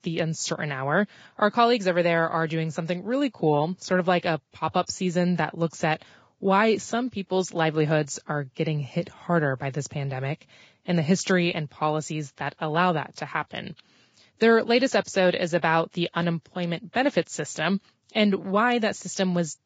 The Uncertain Hour. Our colleagues over there are doing something really cool, sort of like a pop up season that looks at why some people's livelihoods are getting hit harder by this pandemic and the history and policies that allow that to happen. Their latest episode is about the unemployment benefits system and why that system was